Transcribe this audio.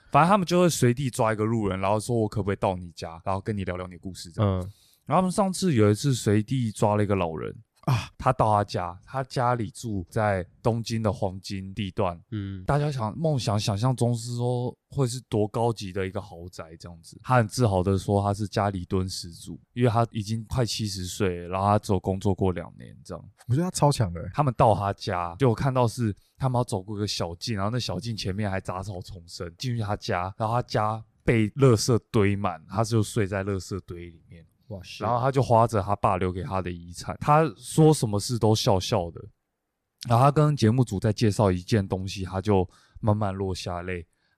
，是吗？反正他们就会随地抓一个路人，然后说我可不可以到你家，然后跟你聊聊你的故事，这样、呃。然后他们上次有一次随地抓了一个老人。啊，他到他家，他家里住在东京的黄金地段，嗯，大家想梦想想象中是说会是多高级的一个豪宅这样子。他很自豪的说他是家里蹲始祖，因为他已经快七十岁，了，然后他只有工作过两年这样。我觉得他超强的、欸。他们到他家就看到是他们要走过一个小径，然后那小径前面还杂草丛生，进去他家，然后他家被垃圾堆满，他就睡在垃圾堆里面。哇然后他就花着他爸留给他的遗产，他说什么事都笑笑的。然后他跟节目组在介绍一件东西，他就慢慢落下泪